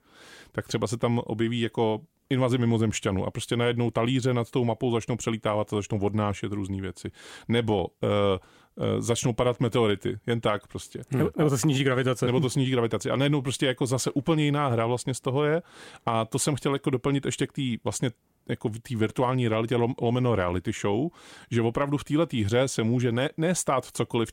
Tak třeba se tam objeví jako invazi mimozemšťanů a prostě najednou talíře nad tou mapou začnou přelítávat a začnou odnášet různé věci. Nebo uh, začnou padat meteority, jen tak prostě. Nebo to sníží gravitace. Nebo to sníží gravitaci. A najednou prostě jako zase úplně jiná hra, vlastně z toho je. A to jsem chtěl jako doplnit ještě k té vlastně jako v té virtuální realitě lomeno reality show, že opravdu v této hře se může ne, stát cokoliv